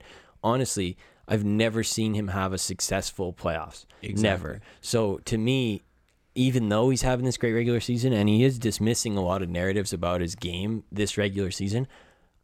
honestly, I've never seen him have a successful playoffs. Exactly. Never. So to me, even though he's having this great regular season and he is dismissing a lot of narratives about his game this regular season.